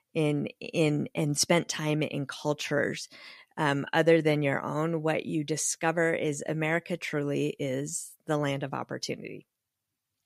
in, in, and spent time in cultures um, other than your own, what you discover is America truly is the land of opportunity.